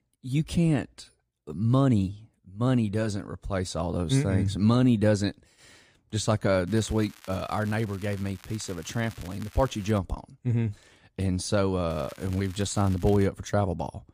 you can't money. Money doesn't replace all those Mm-mm. things. Money doesn't, just like uh this week, uh, our neighbor gave me a piece of a trampoline, the part you jump on. Mm-hmm. And so, uh and we've just signed the boy up for travel ball.